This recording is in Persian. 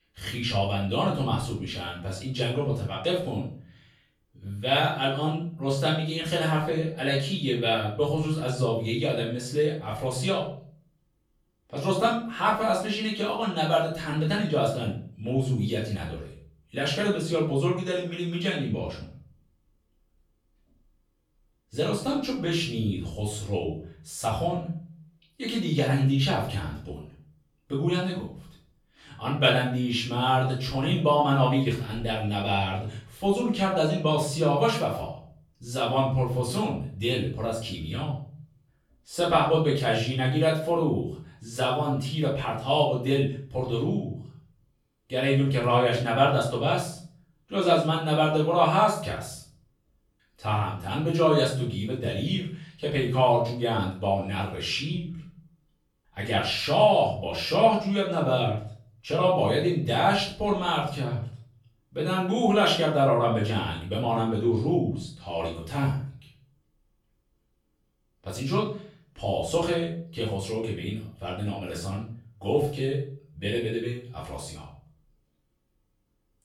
خیشاوندان تو محسوب میشن پس این جنگ رو متوقف کن و الان رستم میگه این خیلی حرف علکیه و به خصوص از زاویه یادم آدم مثل افراسیاب پس رستم حرف اصلش اینه که آقا نبرد تن اینجا اصلا موضوعیتی نداره لشکر بسیار بزرگی داریم میریم میجنگیم باشون زرستم چو بشنید خسرو سخن یکی دیگر اندیشه افکند بون به گوینده گفت آن بدندیش مرد چونین با مناویخت اندر نبرد فزون کرد از این با سیاوش وفا زوان پرفسون دل پر از کیمیا سپه بود به کجی نگیرد فروغ زوان تیر پرتاب و دل پر دروغ گره ایدون که رایش نبرد است و بس جز از من نبرده و را هست کس تا همتن به جای از تو گیو دلیر که پیکار جویند با نر شیر اگر شاه با شاه جوید نبرد چرا باید این دشت پر مرد کرد بدن بوه لشکر در آرم به جنگ بمانم به دو روز تاریک و تنگ پس این شد پاسخ که خسرو که به این فرد نامرسان گفت که بره بده به افراسی ها